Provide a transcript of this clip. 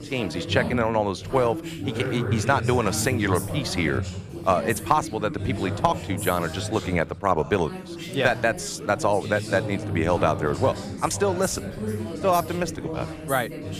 teams. He's checking in on all those twelve. He, can, he he's not doing a singular piece here. Uh, it's possible that the people he talked to, John, are just looking at the probabilities. Yes. That, that's that's all that, that needs to be held out there as well. I'm still listen, still optimistic about it. Right?